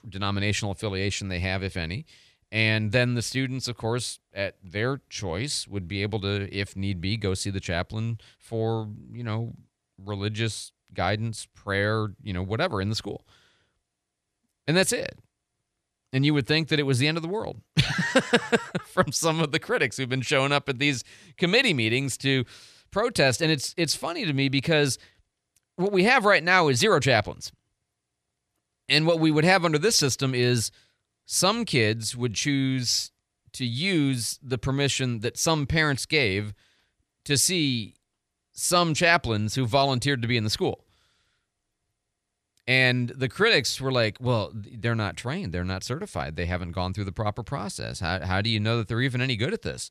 denominational affiliation they have if any and then the students of course at their choice would be able to if need be go see the chaplain for you know religious guidance prayer you know whatever in the school and that's it and you would think that it was the end of the world from some of the critics who've been showing up at these committee meetings to protest. And it's, it's funny to me because what we have right now is zero chaplains. And what we would have under this system is some kids would choose to use the permission that some parents gave to see some chaplains who volunteered to be in the school and the critics were like well they're not trained they're not certified they haven't gone through the proper process how, how do you know that they're even any good at this